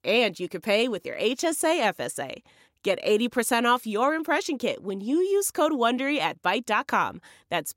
and you can pay with your HSA FSA. Get 80% off your impression kit when you use code WONDERY at bite.com. That's